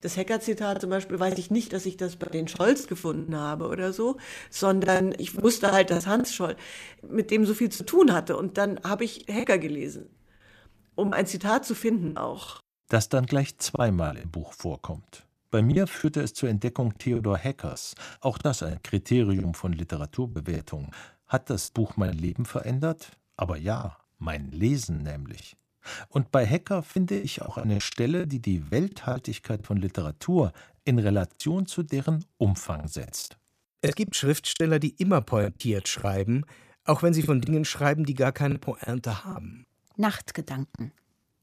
Das Hecker-Zitat zum Beispiel weiß ich nicht, dass ich das bei den Scholls gefunden habe oder so, sondern ich wusste halt, dass Hans Scholl mit dem so viel zu tun hatte, und dann habe ich Hecker gelesen um ein Zitat zu finden auch. Das dann gleich zweimal im Buch vorkommt. Bei mir führte es zur Entdeckung Theodor Heckers. Auch das ein Kriterium von Literaturbewertung. Hat das Buch mein Leben verändert? Aber ja, mein Lesen nämlich. Und bei Hecker finde ich auch eine Stelle, die die Welthaltigkeit von Literatur in Relation zu deren Umfang setzt. Es gibt Schriftsteller, die immer pointiert schreiben, auch wenn sie von Dingen schreiben, die gar keine Pointe haben. Nachtgedanken.